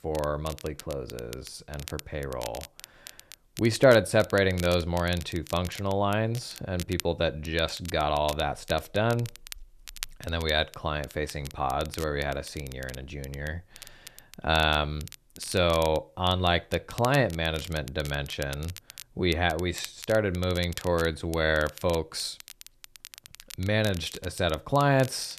monthly closes and for payroll we started separating those more into functional lines and people that just got all that stuff done and then we had client facing pods where we had a senior and a junior um so on like the client management dimension, we had we started moving towards where folks managed a set of clients. those,